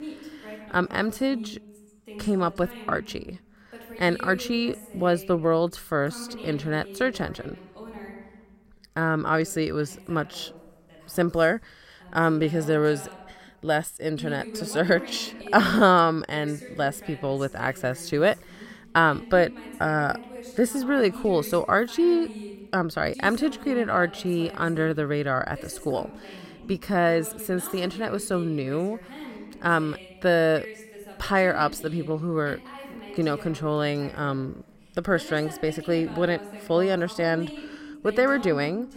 Emtage um, came up with Archie. And Archie was the world's first internet search engine. Um, obviously, it was much simpler. Um, because there was less internet to search um, and less people with access to it. Um, but uh, this is really cool. So, Archie, I'm sorry, Emtage created Archie under the radar at the school because since the internet was so new, um, the higher ups, the people who were, you know, controlling um, the purse strings, basically wouldn't fully understand what they were doing.